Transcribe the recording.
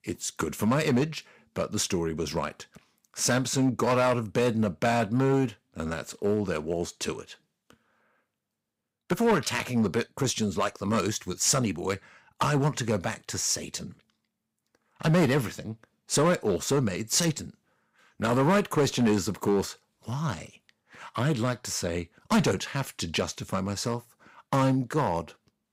It's good for my image, but the story was right. Samson got out of bed in a bad mood, and that's all there was to it. Before attacking the bit Christians like the most with Sonny Boy, I want to go back to Satan. I made everything, so I also made Satan. Now, the right question is, of course, why? I'd like to say, I don't have to justify myself. I'm God.